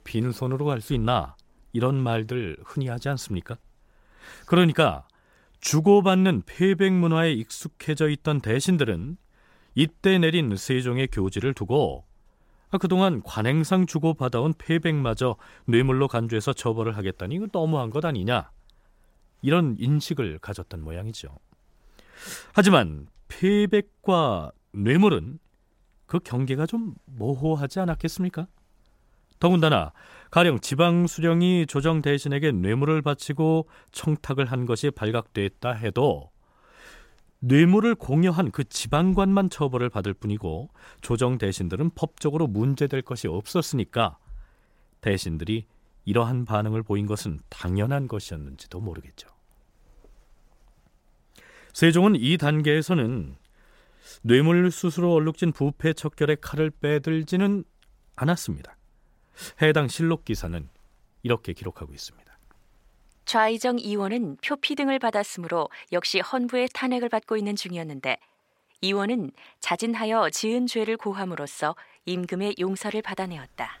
빈손으로 갈수 있나? 이런 말들 흔히 하지 않습니까? 그러니까, 주고받는 폐백 문화에 익숙해져 있던 대신들은 이때 내린 세종의 교지를 두고 그동안 관행상 주고받아온 폐백마저 뇌물로 간주해서 처벌을 하겠다니 너무한 것 아니냐 이런 인식을 가졌던 모양이죠. 하지만 폐백과 뇌물은 그 경계가 좀 모호하지 않았겠습니까? 더군다나 가령 지방수령이 조정 대신에게 뇌물을 바치고 청탁을 한 것이 발각됐다 해도 뇌물을 공여한 그 지방관만 처벌을 받을 뿐이고 조정 대신들은 법적으로 문제될 것이 없었으니까 대신들이 이러한 반응을 보인 것은 당연한 것이었는지도 모르겠죠. 세종은 이 단계에서는 뇌물 수수로 얼룩진 부패 척결에 칼을 빼들지는 않았습니다. 해당 실록 기사는 이렇게 기록하고 있습니다. 좌의정 이원은 표피 등을 받았으므로 역시 헌부의 탄핵을 받고 있는 중이었는데, 이원은 자진하여 지은 죄를 고함으로써 임금의 용서를 받아내었다.